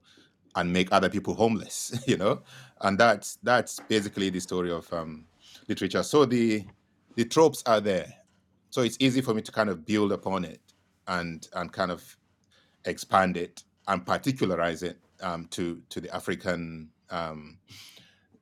And make other people homeless, you know? And that's, that's basically the story of um, literature. So the, the tropes are there. So it's easy for me to kind of build upon it and, and kind of expand it and particularize it um, to, to the African, um,